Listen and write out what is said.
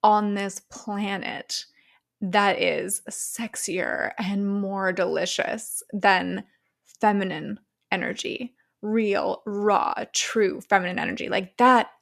on this planet that is sexier and more delicious than feminine energy, real, raw, true feminine energy. Like that